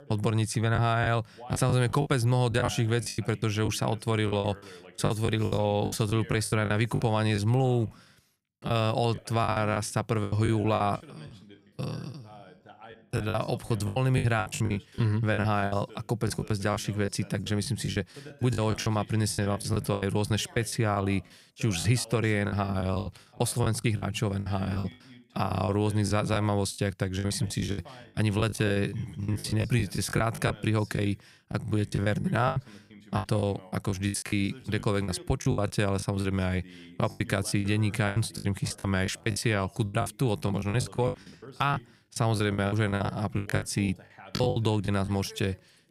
odborníci v NHL. A samozrejme kopec mnoho ďalších vecí, pretože už, už, už sa otvorilo priestor aj na vykupovanie zmluv, Otvára sa 1. júla obchod s voľnými hráčmi mm-hmm. v NHL a kopec, kopec ďalších vecí, takže myslím si, že bude o čom a prinesieme vám cez leto aj rôzne špeciály, či už z histórie NHL, o slovenských hráčoch NHL a o rôznych zaujímavostiach, takže myslím si, že ani v lete si neprídete skrátka pri hokeji, ak budete verní nám. A to, ako vždycky, kdekoľvek nás počúvate, ale samozrejme aj v aplikácii DENI.KN, s ktorým chystáme aj špeciál ku draftu, o tom možno neskôr. A samozrejme aj už aj na aplikácii TOLDO, kde nás môžete